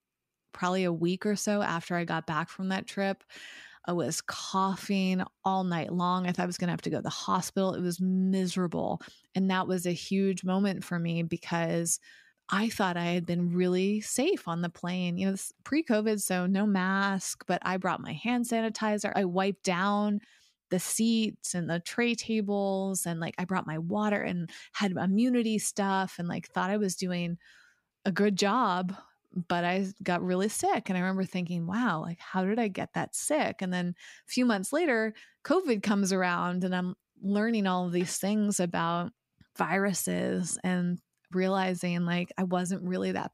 probably a week or so after I got back from that trip. I was coughing all night long. I thought I was going to have to go to the hospital. It was miserable. And that was a huge moment for me because I thought I had been really safe on the plane, you know, pre COVID. So no mask, but I brought my hand sanitizer. I wiped down the seats and the tray tables and like I brought my water and had immunity stuff and like thought I was doing a good job but i got really sick and i remember thinking wow like how did i get that sick and then a few months later covid comes around and i'm learning all of these things about viruses and realizing like i wasn't really that